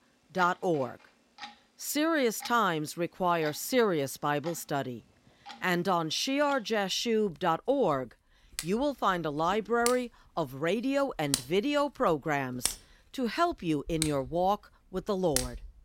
Serious times require serious Bible study and on shiarjashub.org you will find a library of radio and video programs to help you in your walk with the lord